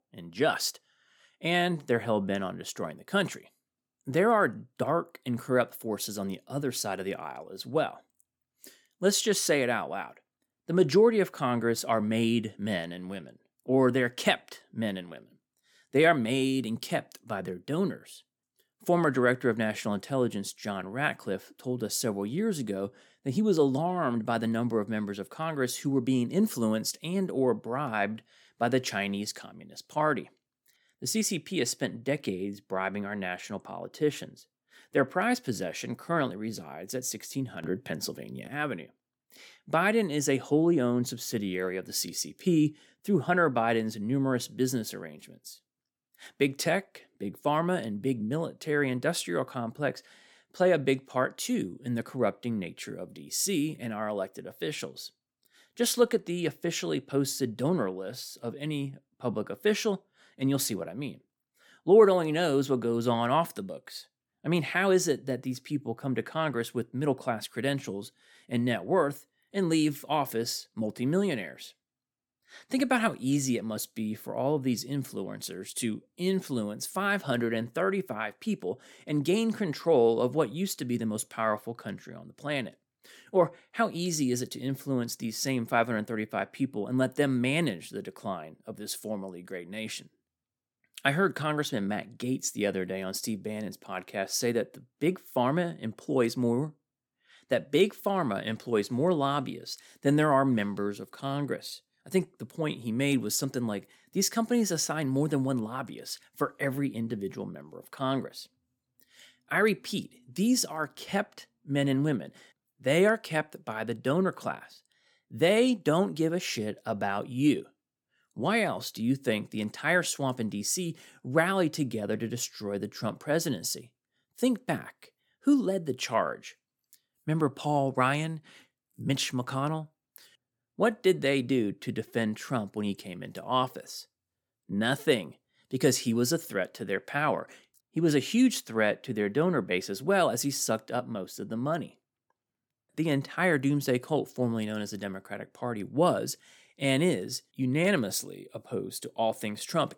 and just, and they're hell bent on destroying the country there are dark and corrupt forces on the other side of the aisle as well. let's just say it out loud the majority of congress are made men and women or they're kept men and women they are made and kept by their donors former director of national intelligence john ratcliffe told us several years ago that he was alarmed by the number of members of congress who were being influenced and or bribed by the chinese communist party. The CCP has spent decades bribing our national politicians. Their prized possession currently resides at 1600 Pennsylvania Avenue. Biden is a wholly owned subsidiary of the CCP through Hunter Biden's numerous business arrangements. Big tech, big pharma, and big military industrial complex play a big part too in the corrupting nature of DC and our elected officials. Just look at the officially posted donor lists of any public official. And you'll see what I mean. Lord only knows what goes on off the books. I mean, how is it that these people come to Congress with middle class credentials and net worth and leave office multimillionaires? Think about how easy it must be for all of these influencers to influence 535 people and gain control of what used to be the most powerful country on the planet. Or how easy is it to influence these same 535 people and let them manage the decline of this formerly great nation? I heard Congressman Matt Gates the other day on Steve Bannon's podcast say that the big pharma employs more—that big pharma employs more lobbyists than there are members of Congress. I think the point he made was something like these companies assign more than one lobbyist for every individual member of Congress. I repeat, these are kept men and women; they are kept by the donor class. They don't give a shit about you. Why else do you think the entire swamp in D.C. rallied together to destroy the Trump presidency? Think back. Who led the charge? Remember Paul Ryan? Mitch McConnell? What did they do to defend Trump when he came into office? Nothing, because he was a threat to their power. He was a huge threat to their donor base as well as he sucked up most of the money. The entire doomsday cult, formerly known as the Democratic Party, was. And is unanimously opposed to all things Trump,